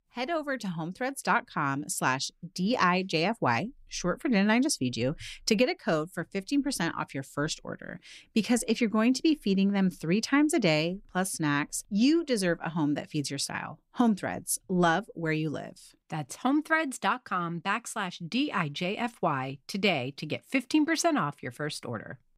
Head over to homethreads.com slash D I J F Y, short for Didn't I Just Feed You, to get a code for 15% off your first order. Because if you're going to be feeding them three times a day plus snacks, you deserve a home that feeds your style. Home Threads, love where you live. That's homethreads.com backslash D I J F Y today to get 15% off your first order.